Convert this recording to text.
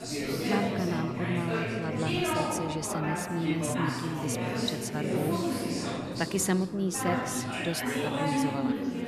Mámka nám odmala kladla na srdce, že se nesmíme s nikým vyspat před svatbou a taky samotný sex dost tabuizovala.